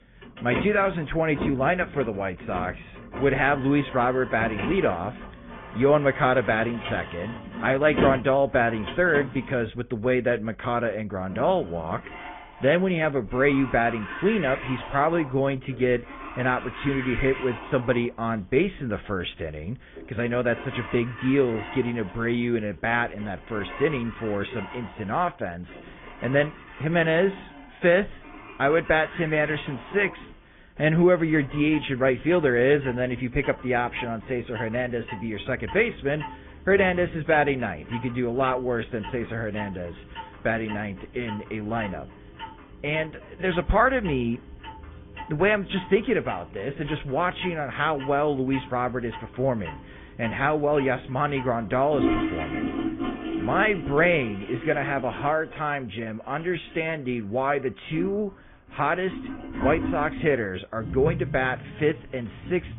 My 2022 lineup for the White Sox would have Luis Robert batting leadoff, Yohan Makata batting second. I like Grandall batting third because with the way that Makata and Grandal walk, then, when you have a Brayu batting cleanup, he's probably going to get an opportunity to hit with somebody on base in the first inning because I know that's such a big deal is getting a Brayu in a bat in that first inning for some instant offense. And then Jimenez, fifth. I would bat Tim Anderson, sixth. And whoever your DH and right fielder is, and then if you pick up the option on Cesar Hernandez to be your second baseman, Hernandez is batting ninth. You can do a lot worse than Cesar Hernandez batting ninth in a lineup. And there's a part of me, the way I'm just thinking about this and just watching on how well Luis Robert is performing, and how well Yasmani Grandal is performing, my brain is going to have a hard time, Jim, understanding why the two hottest White Sox hitters are going to bat fifth and